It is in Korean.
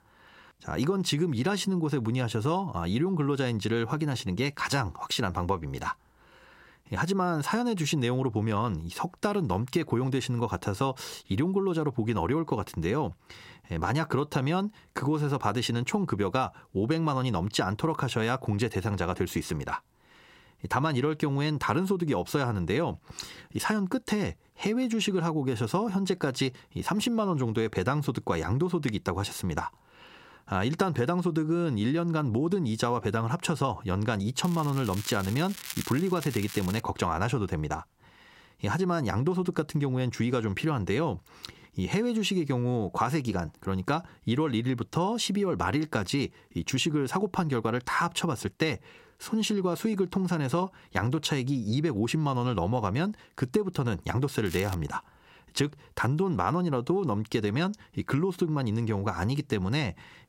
이건 지금 일하시는 곳에 문의하셔서 일용 근로자인지를 확인하시는 게 가장 확실한 방법입니다. 하지만 사연해 주신 내용으로 보면 석 달은 넘게 고용되시는 것 같아서 일용 근로자로 보긴 어려울 것 같은데요. 만약 그렇다면 그곳에서 받으시는 총 급여가 500만 원이 넘지 않도록 하셔야 공제 대상자가 될수 있습니다. 다만 이럴 경우엔 다른 소득이 없어야 하는데요. 사연 끝에 해외 주식을 하고 계셔서 현재까지 30만 원 정도의 배당 소득과 양도 소득이 있다고 하셨습니다. 일단 배당 소득은 1년간 모든 이자와 배당을 합쳐서 연간 2천만 원을 넘지 않으면 분리 과세되기 때문에 걱정 안 하셔도 됩니다. 하지만 양도 소득 같은 경우엔 주의가 좀 필요한데요. 해외 주식의 경우 과세기간, 그러니까 1월 1일부터 12월 말일까지 주식을 사고판 결과를 다 합쳐봤을 때 손실과 수익을 통산해서 양도 차익이 250만원을 넘어가면 그때부터는 양도세를 내야 합니다. 즉, 단돈 만원이라도 넘게 되면 근로소득만 있는 경우가 아니기 때문에